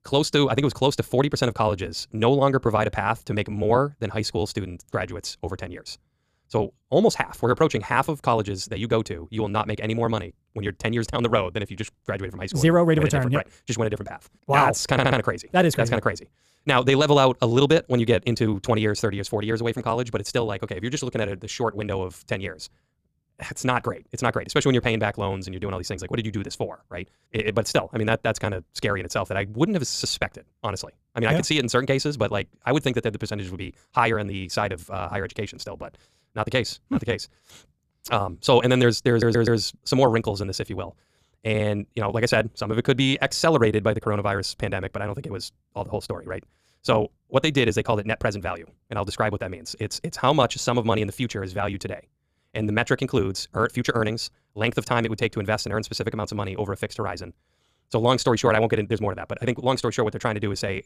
Close to, I think it was close to forty percent of colleges no longer provide a path to make more than high school student graduates over ten years. So almost half, we're approaching half of colleges that you go to, you will not make any more money when you're ten years down the road than if you just graduated from high school. Zero rate of return, yeah. right? Just went a different path. Wow, that's kind of crazy. That is crazy. That's kind of crazy. Now they level out a little bit when you get into twenty years, thirty years, forty years away from college. But it's still like, okay, if you're just looking at a, the short window of ten years, it's not great. It's not great, especially when you're paying back loans and you're doing all these things. Like, what did you do this for, right? It, it, but still, I mean that that's kind of scary in itself. That I wouldn't have suspected, honestly. I mean, yeah. I could see it in certain cases, but like i would think that the percentages would be higher on the side of uh, higher education still but not the case not mm. the case um, so and then there's there's some more wrinkles in this if you will and you know like i said some of it could be accelerated by the coronavirus pandemic but i don't think it was all the whole story right so what they did is they called it net present value and I'll describe what that means. It's, it's how much sum of money in the future is valued today. And the metric includes er, future earnings, length of time it would take to invest and earn specific amounts of money over a fixed horizon, so long story short, i won't get in there's more to that, but i think long story short, what they're trying to do is say,